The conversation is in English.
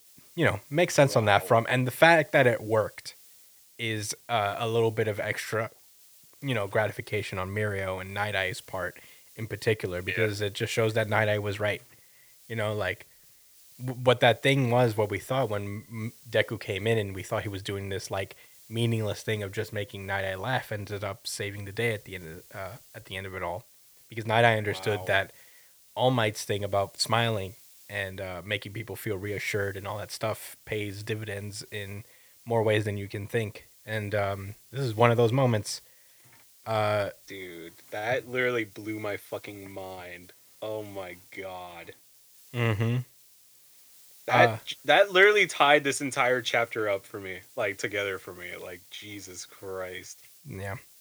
you know, makes sense on that From And the fact that it worked is uh, a little bit of extra, you know, gratification on Mirio and Nighteye's part in particular, because yeah. it just shows that Night Nighteye was right. You know, like, w- what that thing was, what we thought when Deku came in and we thought he was doing this, like, meaningless thing of just making night i laugh ended up saving the day at the end of, uh at the end of it all because night i understood wow. that all might's thing about smiling and uh making people feel reassured and all that stuff pays dividends in more ways than you can think and um this is one of those moments uh dude that literally blew my fucking mind oh my god mm-hmm uh, that, that literally tied this entire chapter up for me like together for me like jesus christ yeah